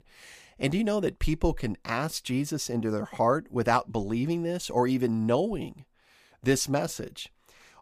And do you know that people can ask Jesus into their heart without believing this or even knowing this message?